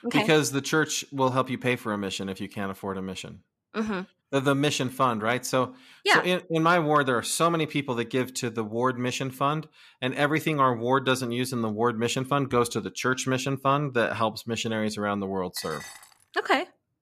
Because the church will help you pay for a mission if you can't afford a mission. Mm-hmm. The, the mission fund, right? So, yeah. so in, in my ward, there are so many people that give to the ward mission fund, and everything our ward doesn't use in the ward mission fund goes to the church mission fund that helps missionaries around the world serve. Okay. Yeah.